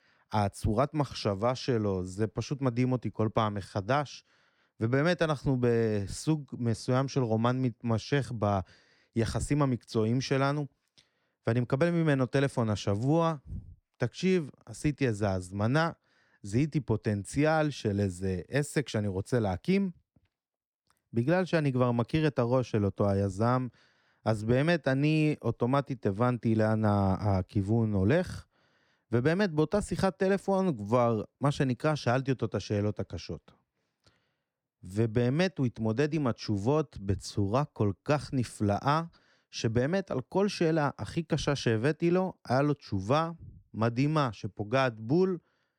מחשבה שלו, זה פשוט מדהים אותי כל פעם מחדש. ובאמת אנחנו בסוג מסוים של רומן מתמשך ביחסים המקצועיים שלנו, ואני מקבל ממנו טלפון השבוע, תקשיב, עשיתי איזו הזמנה, זיהיתי פוטנציאל של איזה עסק שאני רוצה להקים, בגלל שאני כבר מכיר את הראש של אותו היזם. אז באמת אני אוטומטית הבנתי לאן הכיוון הולך, ובאמת באותה שיחת טלפון כבר, מה שנקרא, שאלתי אותו את השאלות הקשות. ובאמת הוא התמודד עם התשובות בצורה כל כך נפלאה, שבאמת על כל שאלה הכי קשה שהבאתי לו, היה לו תשובה מדהימה שפוגעת בול,